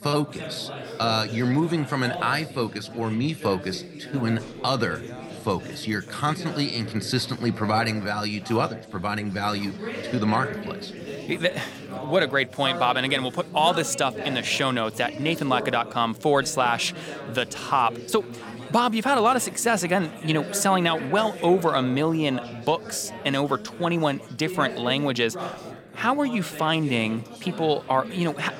Uh, you're moving from an I focus or me focus to an other focus. You're constantly and consistently providing value to others, providing value to the marketplace. Hey, th- what a great point, Bob. And again, we'll put all this stuff in the show notes at nathanlaca.com forward slash the top. So, Bob, you've had a lot of success again. You know, selling now well over a million books in over 21 different languages. How are you finding people? Are you know?